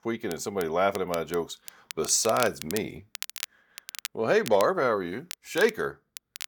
and somebody laughing at my jokes, besides me, well, hey, Barb, how are you? Shaker